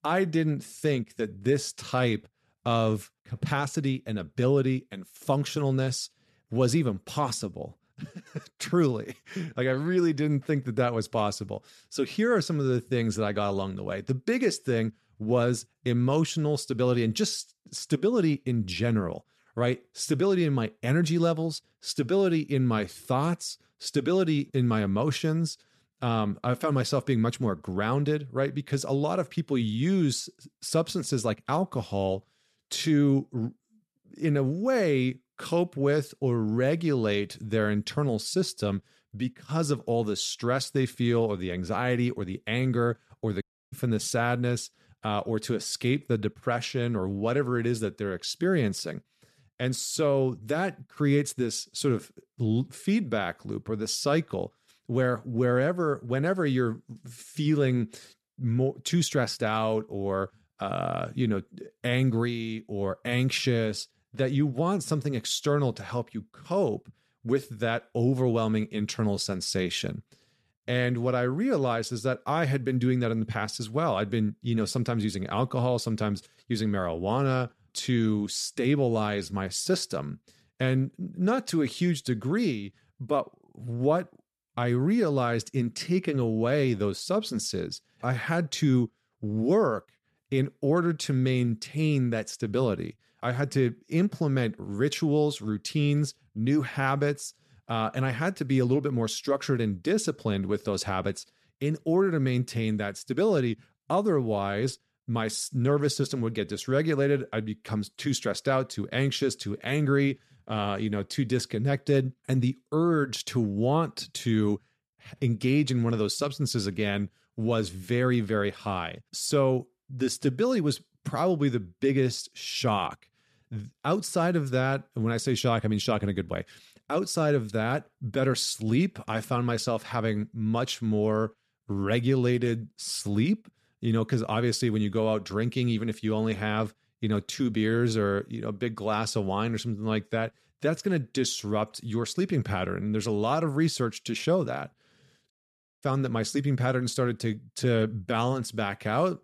I didn't think that this type of capacity and ability and functionalness was even possible. Truly. Like, I really didn't think that that was possible. So, here are some of the things that I got along the way. The biggest thing was emotional stability and just stability in general, right? Stability in my energy levels, stability in my thoughts, stability in my emotions. Um, I found myself being much more grounded, right? Because a lot of people use substances like alcohol to, in a way, cope with or regulate their internal system because of all the stress they feel or the anxiety or the anger or the grief and the sadness uh, or to escape the depression or whatever it is that they're experiencing and so that creates this sort of feedback loop or this cycle where wherever whenever you're feeling more, too stressed out or uh, you know angry or anxious that you want something external to help you cope with that overwhelming internal sensation. And what I realized is that I had been doing that in the past as well. I'd been, you know, sometimes using alcohol, sometimes using marijuana to stabilize my system. And not to a huge degree, but what I realized in taking away those substances, I had to work. In order to maintain that stability, I had to implement rituals, routines, new habits, uh, and I had to be a little bit more structured and disciplined with those habits in order to maintain that stability. Otherwise, my nervous system would get dysregulated. I'd become too stressed out, too anxious, too angry, uh, you know, too disconnected. And the urge to want to engage in one of those substances again was very, very high. So, the stability was probably the biggest shock. Outside of that, and when I say shock, I mean shock in a good way. Outside of that, better sleep, I found myself having much more regulated sleep. You know, because obviously when you go out drinking, even if you only have, you know, two beers or, you know, a big glass of wine or something like that, that's going to disrupt your sleeping pattern. And there's a lot of research to show that. found that my sleeping pattern started to, to balance back out.